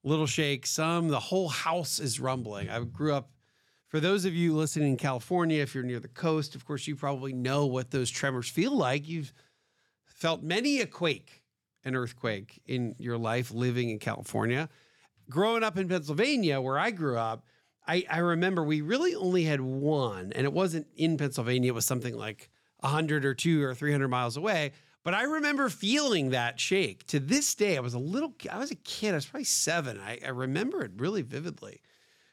little shakes; some the whole house is rumbling. I grew up. For those of you listening in California, if you're near the coast, of course you probably know what those tremors feel like. You've felt many a quake, an earthquake in your life. Living in California, growing up in Pennsylvania, where I grew up. I, I remember we really only had one, and it wasn't in Pennsylvania, it was something like a hundred or two or three hundred miles away. But I remember feeling that shake to this day. I was a little, I was a kid, I was probably seven. I, I remember it really vividly.